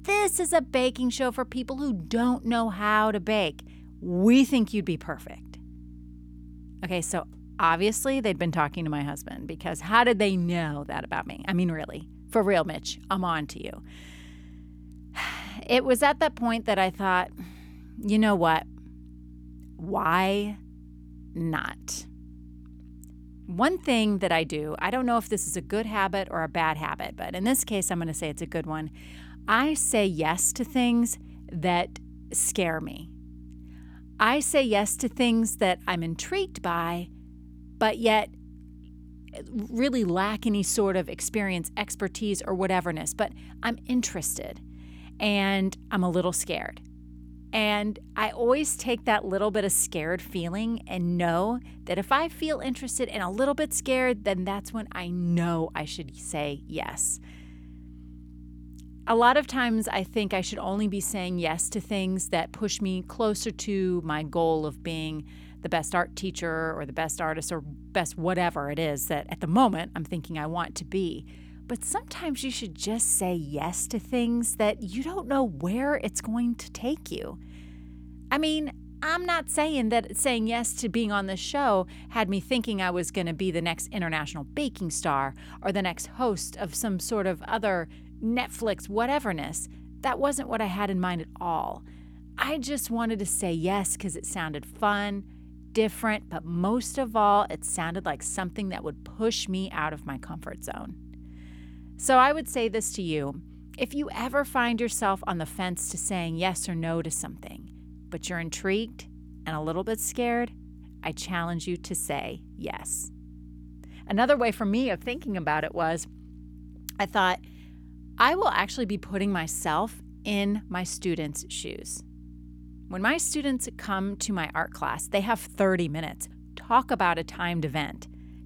This is a baking show for people who don't know how to bake. We think you'd be perfect. Okay, so obviously they'd been talking to my husband because how did they know that about me? I mean, really, for real, Mitch, I'm on to you. It was at that point that I thought, you know what? Why not? One thing that I do, I don't know if this is a good habit or a bad habit, but in this case, I'm going to say it's a good one. I say yes to things that scare me. I say yes to things that I'm intrigued by, but yet really lack any sort of experience, expertise, or whateverness, but I'm interested and I'm a little scared. And I always take that little bit of scared feeling and know that if I feel interested and a little bit scared, then that's when I know I should say yes. A lot of times I think I should only be saying yes to things that push me closer to my goal of being the best art teacher or the best artist or best whatever it is that at the moment I'm thinking I want to be. But sometimes you should just say yes to things that you don't know where it's going to take you. I mean, I'm not saying that saying yes to being on the show had me thinking I was going to be the next international baking star or the next host of some sort of other Netflix whateverness. That wasn't what I had in mind at all. I just wanted to say yes cuz it sounded fun, different, but most of all it sounded like something that would push me out of my comfort zone so i would say this to you if you ever find yourself on the fence to saying yes or no to something but you're intrigued and a little bit scared i challenge you to say yes. another way for me of thinking about it was i thought i will actually be putting myself in my students shoes when my students come to my art class they have 30 minutes talk about a timed event